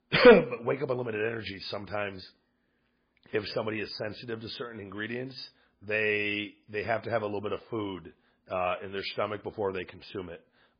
but wake up unlimited energy. Sometimes, if somebody is sensitive to certain ingredients they they have to have a little bit of food uh, in their stomach before they consume it,